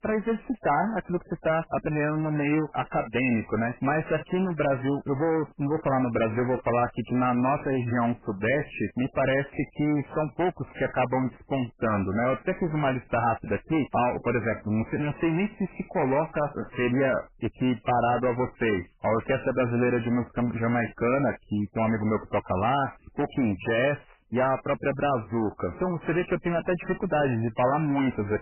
para exercitar aquilo que você está aprendendo no meio acadêmico, né? Mas aqui no Brasil eu vou não vou falar no Brasil, vou falar aqui que na nossa região sudeste me parece que são poucos que acabam despontando, né? Eu até fiz uma lista rápida aqui, por exemplo, não sei, não sei nem se se coloca seria Equiparado parado a vocês. A Orquestra Brasileira de Música Jamaicana, que tem um amigo meu que toca lá, Spoken Jazz e a própria Brazuca. Então você vê que eu tenho até dificuldade de falar muitas